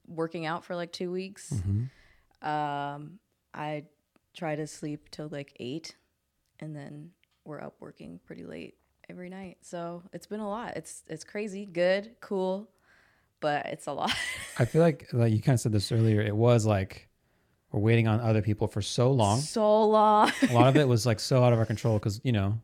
working out for like two weeks mm-hmm. um I try to sleep till like eight and then we're up working pretty late every night so it's been a lot it's it's crazy, good, cool, but it's a lot I feel like like you kind of said this earlier it was like. We're waiting on other people for so long. So long. a lot of it was like so out of our control because, you know,